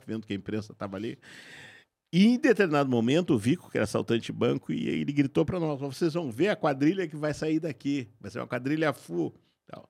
vendo que a imprensa estava ali. E, em determinado momento, o Vico, que era assaltante de banco, e ele gritou para nós, vocês vão ver a quadrilha que vai sair daqui, vai ser uma quadrilha full.